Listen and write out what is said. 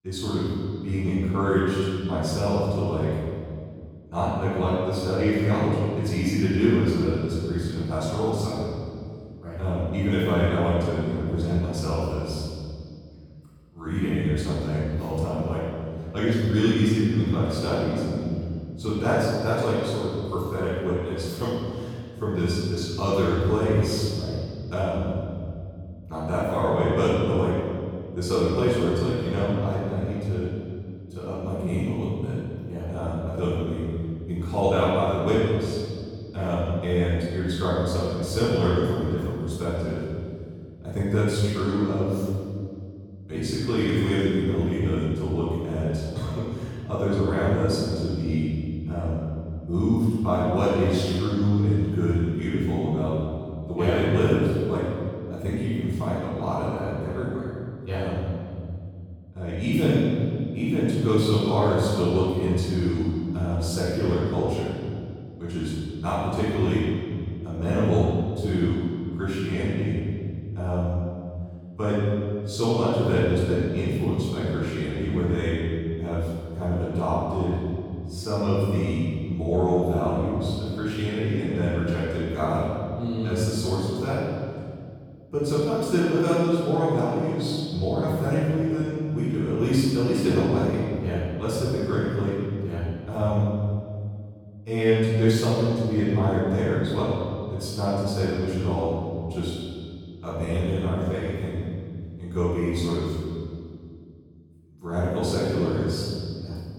is sort of being encouraged myself to like not neglect the study of theology. It's easy to do as a as a priest in a pastoral assignment. Right. Um, even if I I like to, you know, present myself as reading or something all the time, like like it's really easy to neglect studies and mm-hmm. so that's that's like sort of a prophetic witness from from this this other place. Right. Um not that far away, but but like this other place where it's like, you know, I I need to to up my game a little bit. Yeah, uh, I feel like I'm being being called out by their witness, right. um, and you're describing something similar, but from a different perspective. I think that's true of basically if we have the humility to to look at others around us and to be um, moved by what is true and good and beautiful about the way yeah. they live. Like I think you can find a lot of that everywhere. Yeah, um, uh, even. Even to go so far as to look into uh, secular culture, which is not particularly amenable to Christianity, um, but so much of it has been influenced by Christianity, where they have kind of adopted some of the moral values of Christianity and then rejected God mm. as the source of that. But sometimes they live out those moral values more authentically than we do, at least at least yeah. in a way. yeah, less hypocritically. yeah. Um, and there's something to be admired there as well. It's not to say that we should all just abandon our faith and, and go be sort of radical secularists. yeah,